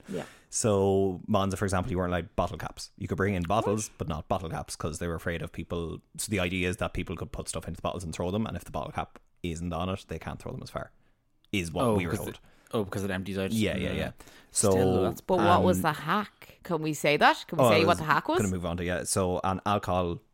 So, Monza, for example, you weren't allowed bottle caps. You could bring in bottles, what? but not bottle caps because they were afraid of people. So, the idea is that people could put stuff into the bottles and throw them. And if the bottle cap isn't on it, they can't throw them as far, is what oh, we were told. The- Oh, because it empties out. Yeah, yeah, you know. yeah. So, Still, but what um, was the hack? Can we say that? Can we oh, say what the hack was? Going to move on to yeah. So, an alcohol.